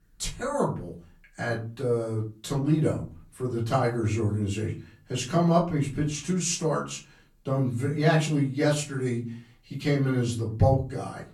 terrible at uh, Toledo for the Tigers organization. Has come up and he's pitched two starts. Done. V- actually yesterday he came in as the bulk guy,